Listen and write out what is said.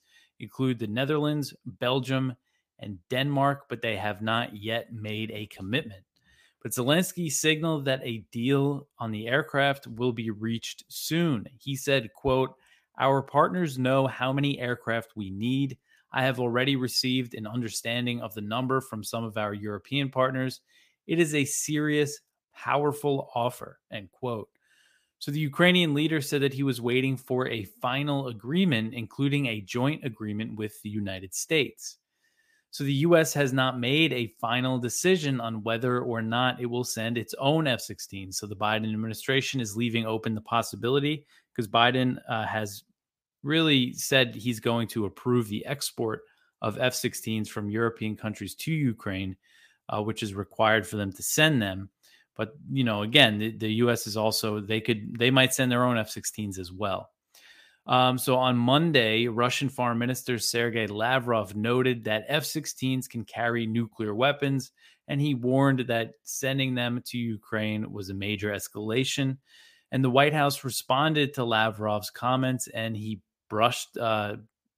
include the netherlands belgium and denmark but they have not yet made a commitment but zelensky signaled that a deal on the aircraft will be reached soon he said quote our partners know how many aircraft we need I have already received an understanding of the number from some of our European partners. It is a serious powerful offer end quote. So the Ukrainian leader said that he was waiting for a final agreement including a joint agreement with the United States. So the US has not made a final decision on whether or not it will send its own F16. So the Biden administration is leaving open the possibility because Biden uh, has really said he's going to approve the export of F-16s from European countries to Ukraine, uh, which is required for them to send them. But, you know, again, the, the U.S. is also they could they might send their own F-16s as well. Um, so on Monday, Russian Foreign Minister Sergei Lavrov noted that F-16s can carry nuclear weapons, and he warned that sending them to Ukraine was a major escalation. And the White House responded to Lavrov's comments, and he brushed uh,